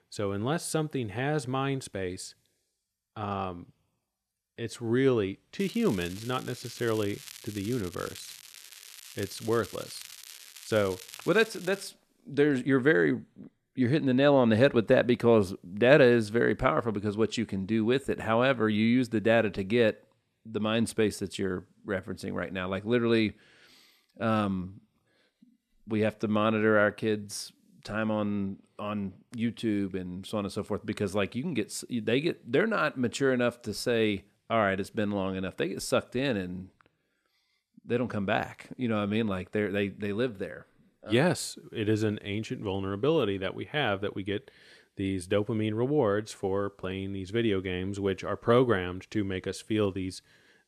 So unless something has mind space, um, it's really to humans, not necessarily to the universe it's worthless so well that's that's there's you're very you're hitting the nail on the head with that because data is very powerful because what you can do with it however you use the data to get the mind space that you're referencing right now like literally um, we have to monitor our kids time on on YouTube and so on and so forth because like you can get they get they're not mature enough to say all right it's been long enough they get sucked in and they don't come back. You know what I mean? Like they, they live there. Uh, yes, it is an ancient vulnerability that we have that we get these dopamine rewards for playing these video games, which are programmed to make us feel these,